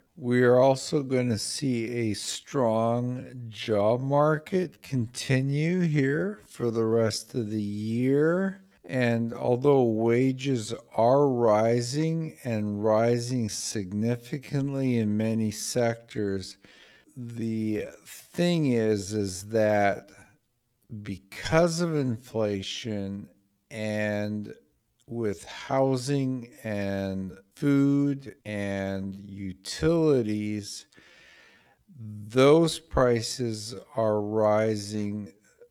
We are also going to see a strong job market continue here for the rest of the year and although wages are rising and rising significantly in many sectors, the thing is is that because of inflation and with housing and food and utilities, those prices are rising